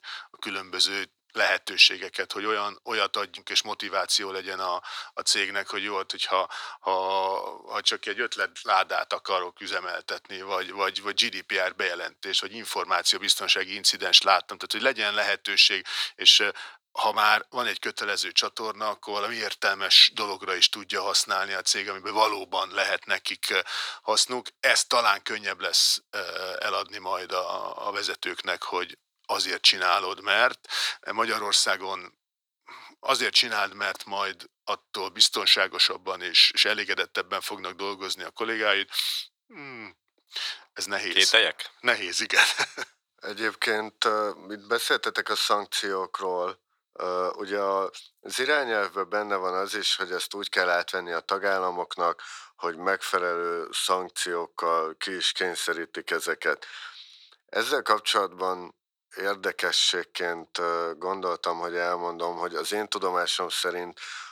a különböző lehetőségeket, hogy olyan, olyat adjunk, és motiváció legyen a, a cégnek, hogy jó, hogyha ha, ha csak egy ládát akarok üzemeltetni, vagy, vagy, vagy GDPR bejelentés, vagy információbiztonsági incidens láttam, tehát hogy legyen lehetőség, és ha már van egy kötelező csatorna, akkor valami értelmes dologra is tudja használni a cég, amiben valóban lehet nekik hasznuk, Ez talán könnyebb lesz eladni majd a, a vezetőknek, hogy azért csinálod, mert Magyarországon azért csináld, mert majd attól biztonságosabban is, és elégedettebben fognak dolgozni a kollégáid. Hmm, ez nehéz. Kételjek? Nehéz, igen. Egyébként, mit beszéltetek a szankciókról, Uh, ugye az irányelvben benne van az is, hogy ezt úgy kell átvenni a tagállamoknak, hogy megfelelő szankciókkal ki is kényszerítik ezeket. Ezzel kapcsolatban érdekességként gondoltam, hogy elmondom, hogy az én tudomásom szerint